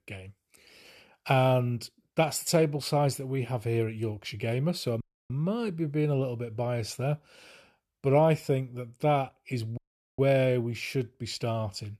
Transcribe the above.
game. And that's the table size that we have here at Yorkshire Gamer, so I might be being a little bit biased there, but I think that that is where we should be starting.